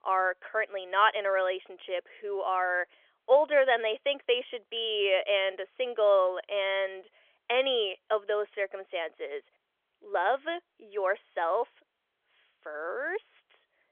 are currently not in a relationship, who are older than they think they should be, and a single, and any of those circumstances, love yourself first.